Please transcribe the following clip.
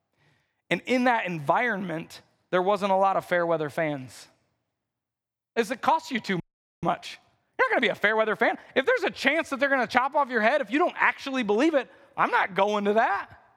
and in that environment, there wasn't a lot of fair weather fans. Is it cost you too much? You're not going to be a fair weather fan if there's a chance that they're going to chop off your head if you don't actually believe it. I'm not going to that.